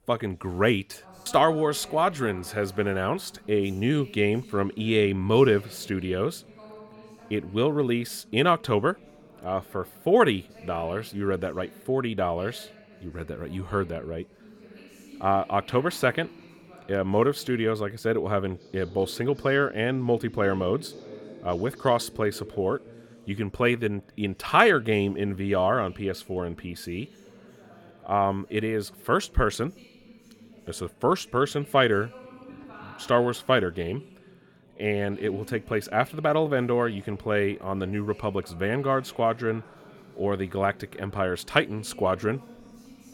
fucking great star wars squadrons has been announced a new game from ea motive studios it will release in october uh, for $40 you read that right $40 you read that right. You heard that right. Uh, October second, uh, Motive Studios. Like I said, it will, in, it will have both single player and multiplayer modes, uh, with cross play support. You can play the n- entire game in VR on PS Four and PC. Um, it is first person. It's a first person fighter, Star Wars fighter game, and it will take place after the Battle of Endor. You can play on the New Republic's Vanguard Squadron, or the Galactic Empire's Titan Squadron.